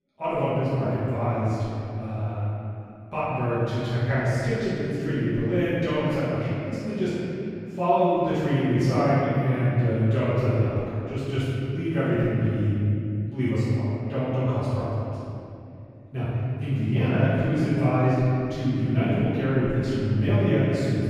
Otto von Bismarck advised uh, Battenberg to t- kind of stick to the Treaty of Berlin, don't upset Russia. Basically, just follow the treaty we signed and uh, don't upset the Apple Cart. Just, just leave everything be, leave us alone, don't, don't cause problems. Now, in Vienna, he was advised to unite Bulgaria with Eastern Rumelia as soon as